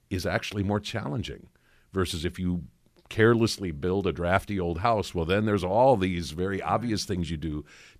is actually more challenging versus if you carelessly build a drafty old house well then there's all these very obvious things you do